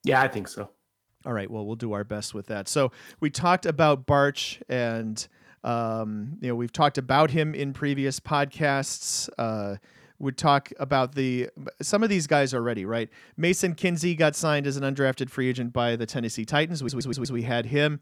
Yeah, I think so. All right, well, we'll do our best with that. So we talked about Barch, and um, you know, we've talked about him in previous podcasts. Uh, we talk about the some of these guys already, right? Mason Kinsey got signed as an undrafted free agent by the Tennessee Titans. We had him